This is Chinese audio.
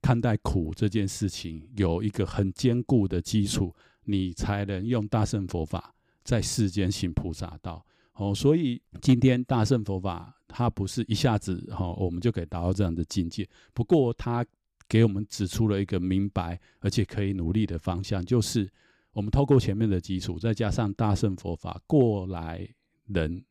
看待苦这件事情，有一个很坚固的基础，你才能用大乘佛法在世间行菩萨道。哦，所以今天大圣佛法，它不是一下子哈，我们就可以达到这样的境界。不过，它给我们指出了一个明白而且可以努力的方向，就是我们透过前面的基础，再加上大圣佛法过来人